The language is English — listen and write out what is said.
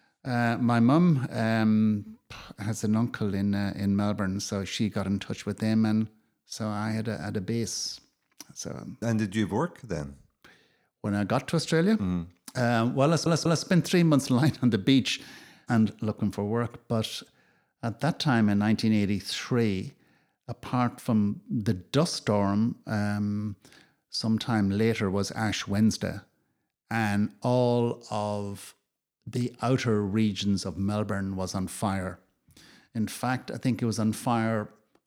Uh, my mum has an uncle in uh, in melbourne, so she got in touch with him and so i had a, had a base. so, and did you work then? when i got to australia, mm. uh, well, i spent three months lying on the beach and looking for work, but at that time in 1983, apart from the dust storm, um, sometime later was ash wednesday, and all of. The outer regions of Melbourne was on fire. In fact, I think it was on fire